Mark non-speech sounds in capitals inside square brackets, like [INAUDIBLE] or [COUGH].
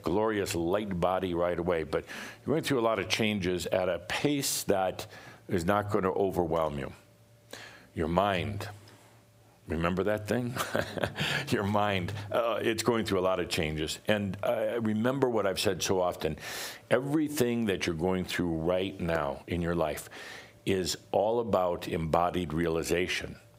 glorious light body right away, but you're going through a lot of changes at a pace that is not going to overwhelm you. Your mind, remember that thing? [LAUGHS] Your mind, uh, it's going through a lot of changes. And uh, remember what I've said so often. Everything that you're going through right now in your life is all about embodied realization.